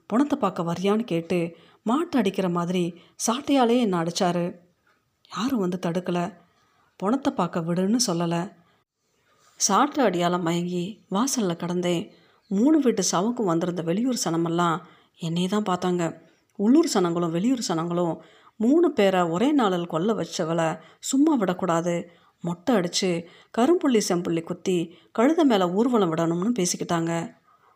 புணத்தை பார்க்க வரியான்னு கேட்டு மாட்டை அடிக்கிற மாதிரி சாட்டையாலே என்னை அடித்தாரு யாரும் வந்து தடுக்கலை புணத்தை பார்க்க விடுன்னு சொல்லலை சாட்டை அடியால் மயங்கி வாசலில் கிடந்தேன் மூணு வீட்டு சவக்கு வந்திருந்த வெளியூர் சனமெல்லாம் என்னையே தான் பார்த்தாங்க உள்ளூர் சனங்களும் வெளியூர் சனங்களும் மூணு பேரை ஒரே நாளில் கொல்ல வச்சவளை சும்மா விடக்கூடாது மொட்டை அடித்து கரும்புள்ளி செம்புள்ளி குத்தி கழுத மேலே ஊர்வலம் விடணும்னு பேசிக்கிட்டாங்க